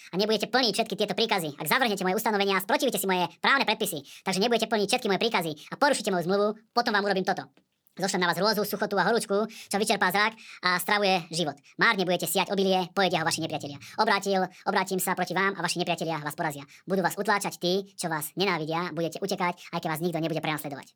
a nebudete plniť všetky tieto príkazy, ak zavrhnete moje ustanovenia a sprotivíte si moje právne predpisy, takže nebudete plniť všetky moje príkazy a porušíte moju zmluvu, potom vám urobím toto zošlem na vás hrôzu, suchotu a horúčku, čo vyčerpá zrák a stravuje život. Márne budete siať obilie, pojedia ho vaši nepriatelia. Obrátil, obrátim sa proti vám a vaši nepriatelia vás porazia. Budú vás utláčať tí, čo vás nenávidia, budete utekať, aj keď vás nikto nebude prenasledovať.